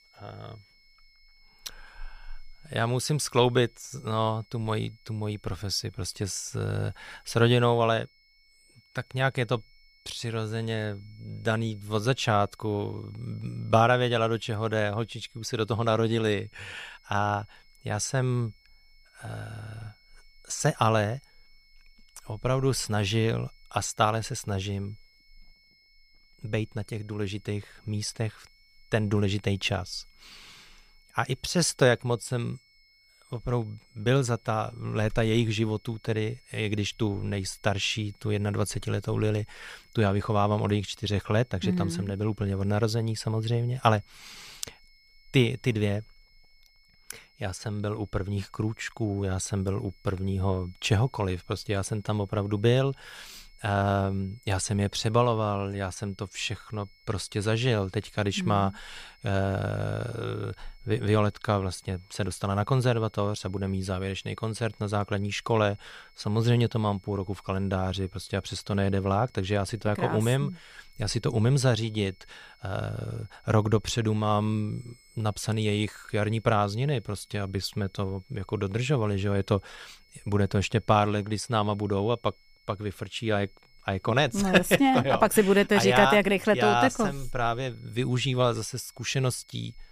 Já musím skloubit no, tu, moji, tu moji profesi prostě s, s rodinou, ale tak nějak je to přirozeně daný od začátku. Bára věděla, do čeho jde, holčičky se do toho narodili. A já jsem... E, se ale opravdu snažil a stále se snažím být na těch důležitých místech v ten důležitý čas. A i přesto, jak moc jsem opravdu byl za ta léta jejich životů, tedy, i když tu nejstarší, tu 21-letou Lili, tu já vychovávám od jejich čtyřech let, takže mm. tam jsem nebyl úplně od narození, samozřejmě, ale ty, ty dvě. Já jsem byl u prvních krůčků, já jsem byl u prvního čehokoliv, prostě já jsem tam opravdu byl. Já jsem je přebaloval, já jsem to všechno prostě zažil. Teďka, když má Violetka, vlastně se dostala na konzervatoř a bude mít závěrečný koncert na základní škole. Samozřejmě to mám půl roku v kalendáři, prostě a přesto nejede vlák, takže já si to Krásný. jako umím, já si to umím zařídit. Rok dopředu mám napsané jejich jarní prázdniny, prostě, aby jsme to jako dodržovali, že jo? je to, bude to ještě pár let, kdy s náma budou a pak pak vyfrčí a je, a je konec. No, jasně. To, a pak si budete říkat, já, jak rychle já to uteklo. Já jsem právě využíval zase zkušeností